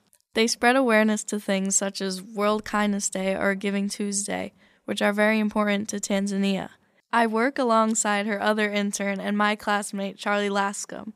They spread awareness to things such as World Kindness Day or Giving Tuesday, which are very important to Tanzania. I work alongside her other intern and my classmate, Charlie Lascombe.